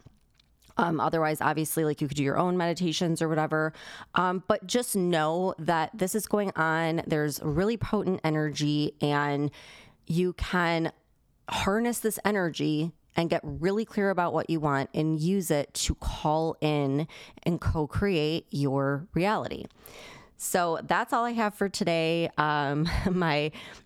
Um, otherwise, obviously, like you could do your own meditations or whatever. Um, but just know that this is going on, there's really potent energy, and you can harness this energy. And get really clear about what you want and use it to call in and co create your reality. So that's all I have for today. Um, my